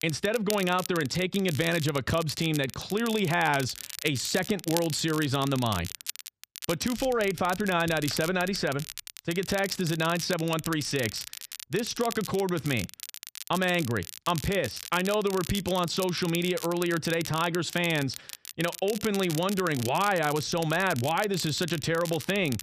Instead of going out there and taking advantage of a Cubs team that clearly has a second World Series on the mind. But 248-539-9797, ticket text is at 97136. This struck a chord with me. I'm angry. I'm pissed. I know there were people on social media earlier today, Tigers fans, you know, openly wondering why I was so mad, why this is such a terrible thing.